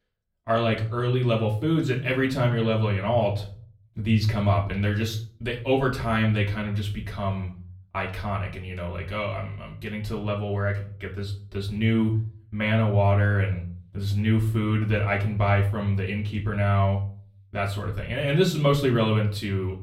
are like early level foods. That every time you're leveling an alt, these come up, and they're just they over time they kind of just become iconic. And you know like oh, I'm I'm getting to the level where I can get this this new mana water and this new food that I can buy from the innkeeper now. That sort of thing, and, and this is mostly relevant to